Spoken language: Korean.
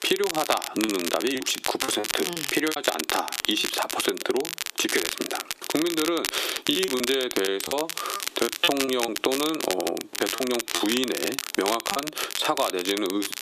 필요하다는 응답이 69%, 음. 필요하지 않다 24%로 집계됐습니다. 국민들은 이 문제에 대해서 대통령 또는 어, 대통령 부인의 명확한 사과 내지는